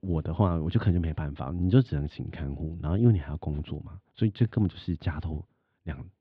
我的话，我就可能就没办法，你就只能请看护，然后因为你还要工作嘛，所以这根本就是家托。两